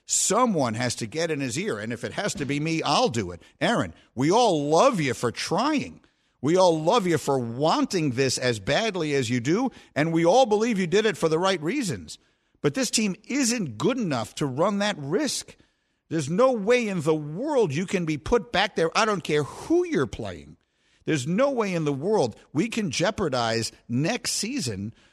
Someone has to get in his ear and if it has to be me, I'll do it. Aaron, we all love you for trying. We all love you for wanting this as badly as you do. and we all believe you did it for the right reasons. But this team isn't good enough to run that risk. There's no way in the world you can be put back there. I don't care who you're playing. There's no way in the world we can jeopardize next season